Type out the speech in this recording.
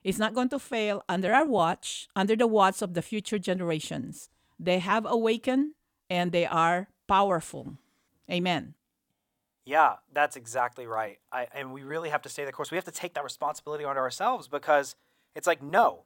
It's not going to fail under our watch, under the watch of the future generations. They have awakened and they are powerful. Amen. Yeah, that's exactly right. I, and we really have to stay the course. We have to take that responsibility on ourselves because it's like, no,